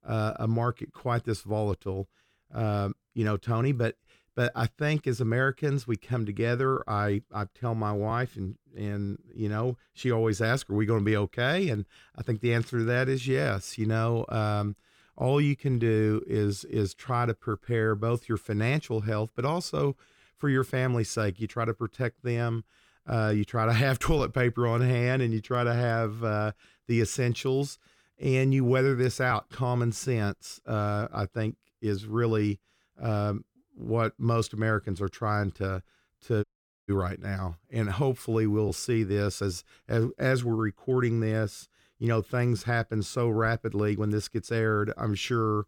uh, a market quite this volatile uh, you know tony but but I think as Americans, we come together. I, I tell my wife, and, and, you know, she always asks, Are we going to be okay? And I think the answer to that is yes. You know, um, all you can do is is try to prepare both your financial health, but also for your family's sake. You try to protect them. Uh, you try to have toilet paper on hand and you try to have uh, the essentials and you weather this out. Common sense, uh, I think, is really important. Um, what most Americans are trying to to right now, and hopefully we'll see this as as as we're recording this, you know, things happen so rapidly when this gets aired. I'm sure